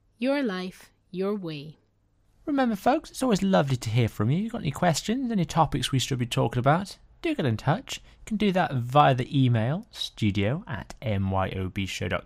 your life, your way. Remember, folks, it's always lovely to hear from you. If you've got any questions, any topics we should be talking about? Do get in touch. You can do that via the email studio at